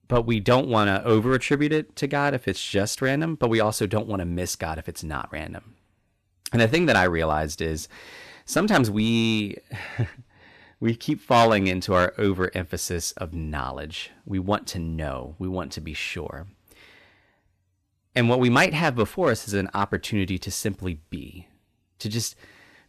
but we don't want to overattribute it to god if it's just random but we also don't want to miss god if it's not random and the thing that i realized is sometimes we we keep falling into our overemphasis of knowledge we want to know we want to be sure and what we might have before us is an opportunity to simply be to just